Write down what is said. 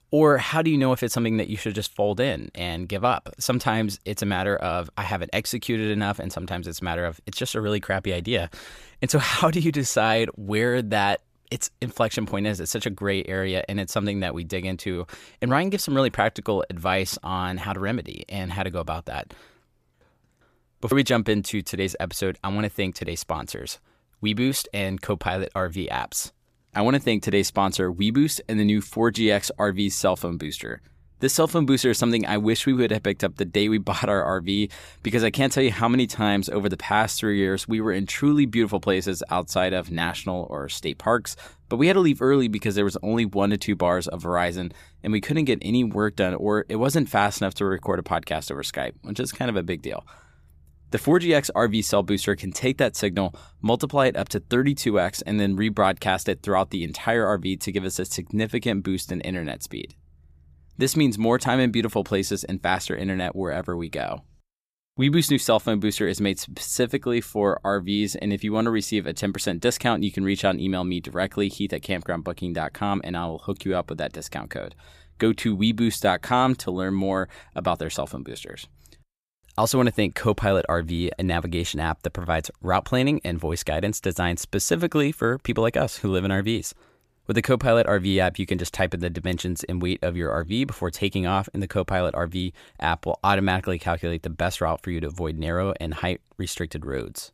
or how do you know if it's something that you should just fold in and give up? Sometimes it's a matter of I haven't executed enough, and sometimes it's a matter of it's just a really crappy idea. And so, how do you decide where that? It's inflection point is it's such a great area and it's something that we dig into. And Ryan gives some really practical advice on how to remedy and how to go about that. Before we jump into today's episode, I want to thank today's sponsors, WeBoost and Copilot RV apps. I wanna to thank today's sponsor, WeBoost, and the new 4GX RV cell phone booster. This cell phone booster is something I wish we would have picked up the day we bought our RV because I can't tell you how many times over the past three years we were in truly beautiful places outside of national or state parks, but we had to leave early because there was only one to two bars of Verizon and we couldn't get any work done or it wasn't fast enough to record a podcast over Skype, which is kind of a big deal. The 4GX RV cell booster can take that signal, multiply it up to 32X, and then rebroadcast it throughout the entire RV to give us a significant boost in internet speed. This means more time in beautiful places and faster internet wherever we go. Weboost's new cell phone booster is made specifically for RVs. And if you want to receive a 10% discount, you can reach out and email me directly, Heath at campgroundbooking.com, and I will hook you up with that discount code. Go to Weboost.com to learn more about their cell phone boosters. I also want to thank Copilot RV, a navigation app that provides route planning and voice guidance designed specifically for people like us who live in RVs. With the Copilot RV app, you can just type in the dimensions and weight of your RV before taking off, and the Copilot RV app will automatically calculate the best route for you to avoid narrow and height restricted roads.